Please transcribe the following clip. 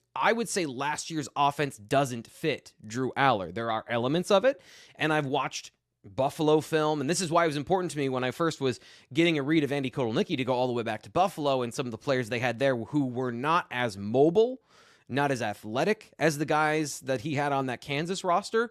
I would say last year's offense doesn't fit Drew Aller. There are elements of it, and I've watched Buffalo film, and this is why it was important to me when I first was getting a read of Andy Kotelnicki to go all the way back to Buffalo and some of the players they had there who were not as mobile, not as athletic as the guys that he had on that Kansas roster.